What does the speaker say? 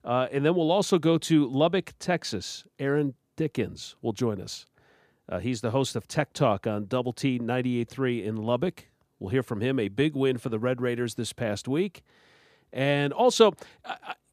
Uh, and then we'll also go to Lubbock, Texas. Aaron Dickens will join us. Uh, he's the host of Tech Talk on Double T 98.3 in Lubbock. We'll hear from him. A big win for the Red Raiders this past week. And also... I-